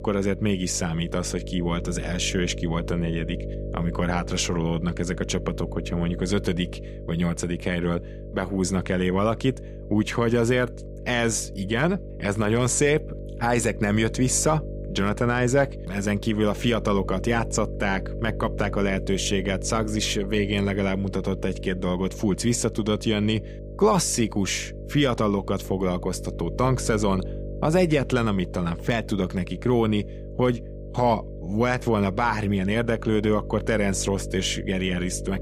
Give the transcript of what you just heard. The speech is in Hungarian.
azért mégis számít az, hogy ki volt az első és ki volt a negyedik, amikor hátrasorolódnak ezek a csapatok, hogyha mondjuk az ötödik vagy 8. helyről behúznak elé valakit. Úgyhogy azért ez igen, ez nagyon szép, Isaac nem jött vissza, Jonathan Isaac. Ezen kívül a fiatalokat játszották, megkapták a lehetőséget, Suggs is végén legalább mutatott egy-két dolgot, Fulc vissza jönni. Klasszikus fiatalokat foglalkoztató tankszezon, az egyetlen, amit talán fel tudok neki róni, hogy ha volt volna bármilyen érdeklődő, akkor Terence Rossz és Gary Harris-t